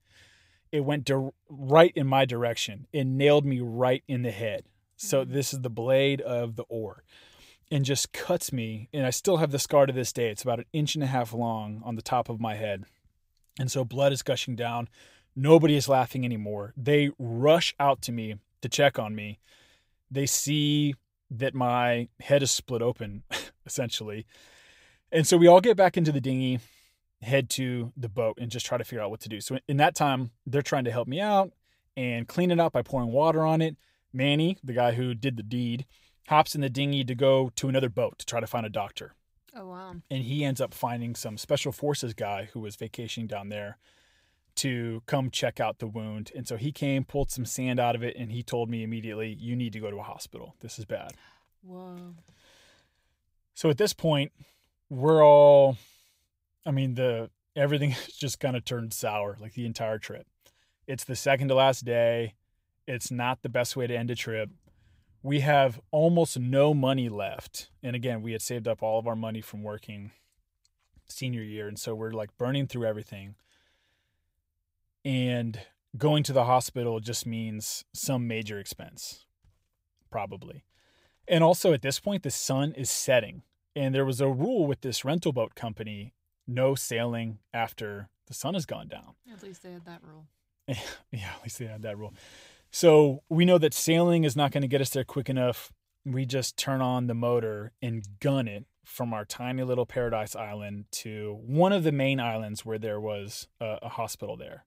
it went di- right in my direction and nailed me right in the head. Mm-hmm. So this is the blade of the oar, and just cuts me. And I still have the scar to this day. It's about an inch and a half long on the top of my head. And so blood is gushing down. Nobody is laughing anymore. They rush out to me. To check on me, they see that my head is split open, essentially. And so we all get back into the dinghy, head to the boat, and just try to figure out what to do. So, in that time, they're trying to help me out and clean it up by pouring water on it. Manny, the guy who did the deed, hops in the dinghy to go to another boat to try to find a doctor. Oh, wow. And he ends up finding some special forces guy who was vacationing down there to come check out the wound. And so he came, pulled some sand out of it, and he told me immediately, you need to go to a hospital. This is bad. Whoa. So at this point, we're all I mean, the everything has just kind of turned sour, like the entire trip. It's the second to last day. It's not the best way to end a trip. We have almost no money left. And again, we had saved up all of our money from working senior year. And so we're like burning through everything. And going to the hospital just means some major expense, probably. And also, at this point, the sun is setting. And there was a rule with this rental boat company no sailing after the sun has gone down. At least they had that rule. yeah, at least they had that rule. So we know that sailing is not going to get us there quick enough. We just turn on the motor and gun it from our tiny little paradise island to one of the main islands where there was a, a hospital there.